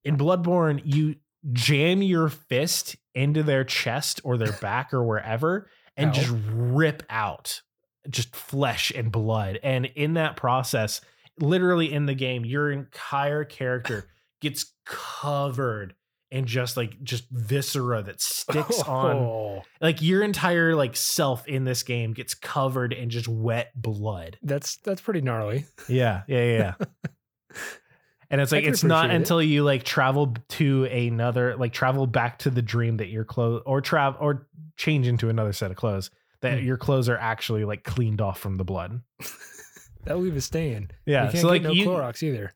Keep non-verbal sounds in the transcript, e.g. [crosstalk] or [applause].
in Bloodborne, you jam your fist into their chest or their [laughs] back or wherever and Ow. just rip out just flesh and blood. And in that process, literally in the game, your entire character [laughs] gets covered. And just like just viscera that sticks oh. on, like your entire like self in this game gets covered in just wet blood. That's that's pretty gnarly. Yeah, yeah, yeah. [laughs] and it's like it's not it. until you like travel to another, like travel back to the dream that your clothes, or travel or change into another set of clothes, that mm. your clothes are actually like cleaned off from the blood. [laughs] that we've been staying. Yeah, we can't so, get like no Clorox you- either.